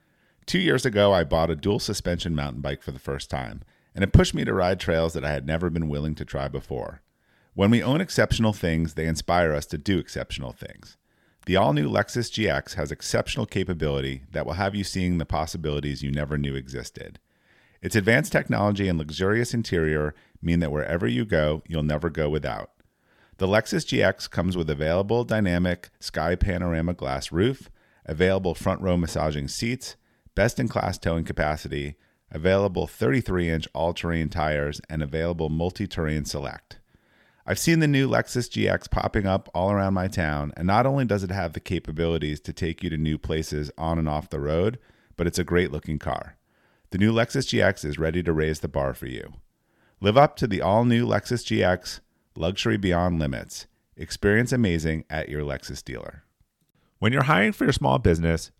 Two years ago, I bought a dual suspension mountain bike for the first time, and it pushed me to ride trails that I had never been willing to try before. When we own exceptional things, they inspire us to do exceptional things. The all new Lexus GX has exceptional capability that will have you seeing the possibilities you never knew existed. Its advanced technology and luxurious interior mean that wherever you go, you'll never go without. The Lexus GX comes with available dynamic sky panorama glass roof, available front row massaging seats, best in class towing capacity, available 33 inch all terrain tires, and available multi terrain select. I've seen the new Lexus GX popping up all around my town, and not only does it have the capabilities to take you to new places on and off the road, but it's a great looking car. The new Lexus GX is ready to raise the bar for you. Live up to the all new Lexus GX, luxury beyond limits. Experience amazing at your Lexus dealer. When you're hiring for your small business,